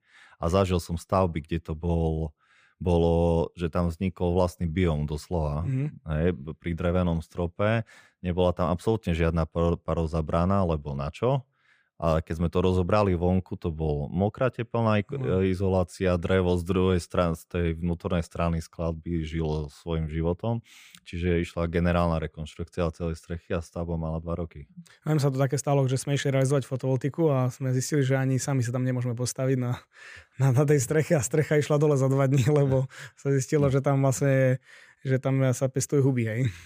a zažil som stavby, kde to bol, bolo, že tam vznikol vlastný biom doslova. Mm-hmm. Hej, pri drevenom strope. Nebola tam absolútne žiadna parozabrana, lebo na čo? a keď sme to rozobrali vonku, to bol mokrá teplná izolácia, drevo z druhej strany, z tej vnútornej strany skladby žilo svojim životom. Čiže išla generálna rekonštrukcia celej strechy a stavba mala dva roky. Viem sa to také stalo, že sme išli realizovať fotovoltiku a sme zistili, že ani sami sa tam nemôžeme postaviť na, na, tej streche a strecha išla dole za dva dní, lebo sa zistilo, že tam vlastne je že tam sa pestujú huby, hej,